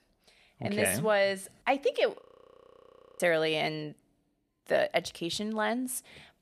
Okay. And this was, I think it, necessarily in the education lens,